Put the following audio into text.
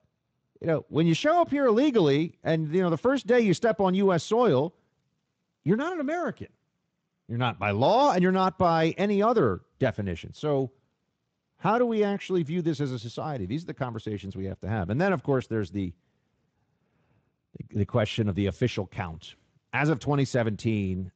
you know, when you show up here illegally, and you know the first day you step on U.S. soil, you're not an American you're not by law and you're not by any other definition so how do we actually view this as a society these are the conversations we have to have and then of course there's the the question of the official count as of 2017